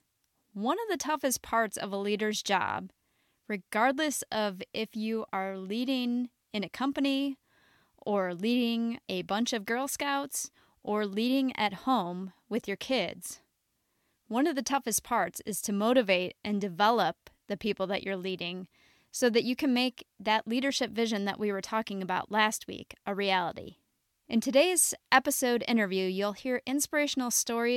one of the toughest parts of a leader's job, regardless of if you are leading in a company, or leading a bunch of Girl Scouts, or leading at home with your kids, one of the toughest parts is to motivate and develop the people that you're leading. So, that you can make that leadership vision that we were talking about last week a reality. In today's episode interview, you'll hear inspirational